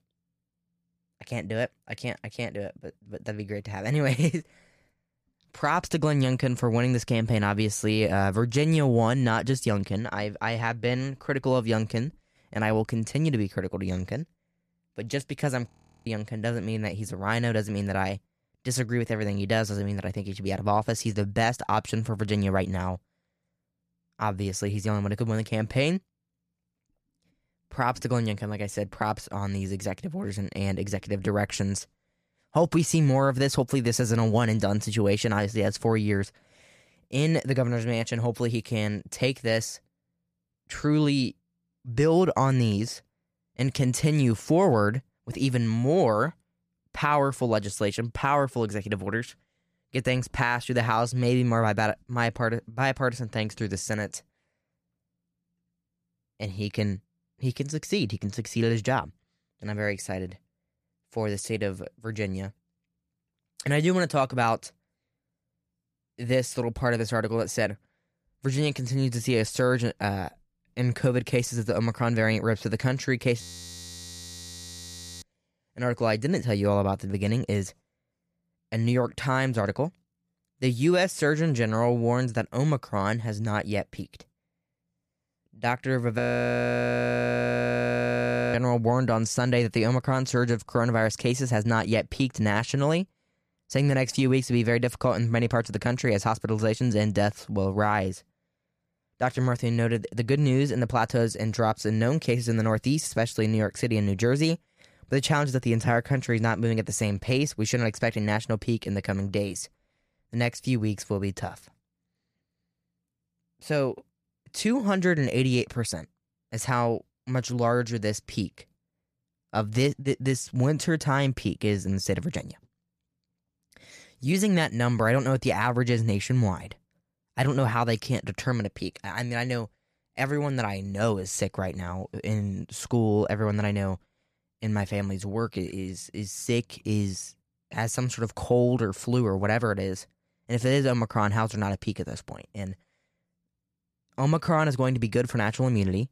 I can't do it. I can't. I can't do it. But but that'd be great to have. Anyways, props to Glenn Youngkin for winning this campaign. Obviously, uh, Virginia won, not just Youngkin. I I have been critical of Youngkin, and I will continue to be critical to Youngkin. But just because I'm to Youngkin doesn't mean that he's a rhino. Doesn't mean that I disagree with everything he does. Doesn't mean that I think he should be out of office. He's the best option for Virginia right now. Obviously, he's the only one who could win the campaign. Props to Glenn Youngkin, of, Like I said, props on these executive orders and, and executive directions. Hope we see more of this. Hopefully, this isn't a one and done situation. Obviously, that's four years in the governor's mansion. Hopefully, he can take this, truly build on these, and continue forward with even more powerful legislation, powerful executive orders, get things passed through the House, maybe more bipartisan things through the Senate. And he can he can succeed he can succeed at his job and i'm very excited for the state of virginia and i do want to talk about this little part of this article that said virginia continues to see a surge in, uh, in covid cases of the omicron variant rips through the country cases 288% an article i didn't tell you all about at the beginning is a new york times article the us surgeon general warns that omicron has not yet peaked Dr. Vivek General, warned on Sunday that the Omicron surge of coronavirus cases has not yet peaked nationally, saying the next few weeks will be very difficult in many parts of the country as hospitalizations and deaths will rise. Dr. Murthy noted the good news in the plateaus and drops in known cases in the Northeast, especially in New York City and New Jersey, but the challenge is that the entire country is not moving at the same pace. We shouldn't expect a national peak in the coming days. The next few weeks will be tough. So, two hundred and eighty eight percent is how much larger this peak of this, this wintertime peak is in the state of Virginia. Using that number, I don't know what the average is nationwide. I don't know how they can't determine a peak. I mean, I know everyone that I know is sick right now in school. Everyone that I know in my family's work is is sick, is has some sort of cold or flu or whatever it is. And if it is Omicron, how's there not a peak at this point? And omicron is going to be good for natural immunity